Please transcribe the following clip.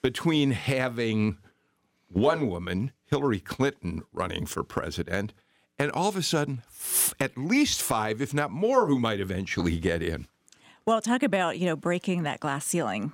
between having one woman, Hillary Clinton, running for president? And all of a sudden, at least five, if not more, who might eventually get in. Well, talk about you know breaking that glass ceiling